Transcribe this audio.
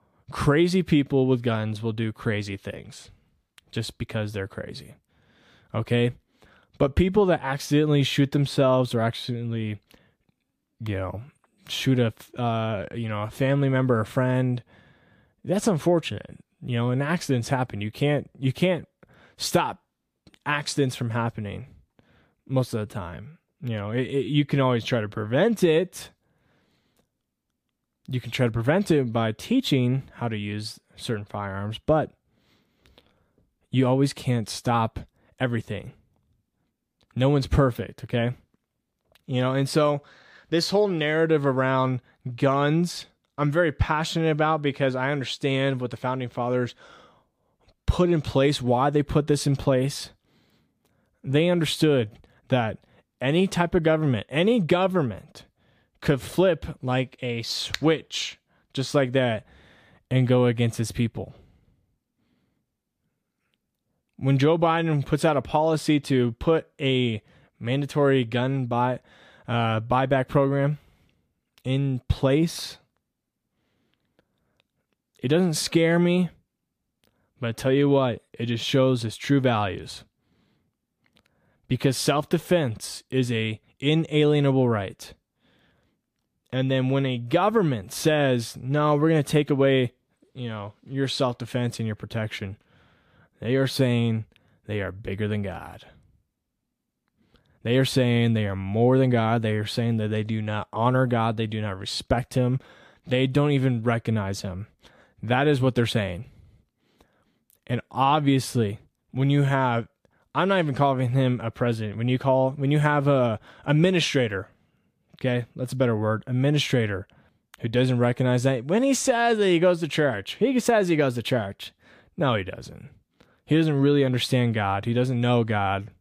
crazy people with guns will do crazy things just because they're crazy. Okay? But people that accidentally shoot themselves or accidentally you know Shoot a uh, you know a family member a friend, that's unfortunate. You know, and accidents happen. You can't you can't stop accidents from happening most of the time. You know, it, it, you can always try to prevent it. You can try to prevent it by teaching how to use certain firearms, but you always can't stop everything. No one's perfect, okay? You know, and so. This whole narrative around guns, I'm very passionate about because I understand what the founding fathers put in place, why they put this in place. They understood that any type of government, any government could flip like a switch just like that and go against its people. When Joe Biden puts out a policy to put a mandatory gun buy uh, buyback program in place it doesn't scare me, but I tell you what it just shows its true values because self-defense is a inalienable right and then when a government says no we're going to take away you know your self-defense and your protection they are saying they are bigger than God they are saying they are more than god they are saying that they do not honor god they do not respect him they don't even recognize him that is what they're saying and obviously when you have i'm not even calling him a president when you call when you have a administrator okay that's a better word administrator who doesn't recognize that when he says that he goes to church he says he goes to church no he doesn't he doesn't really understand god he doesn't know god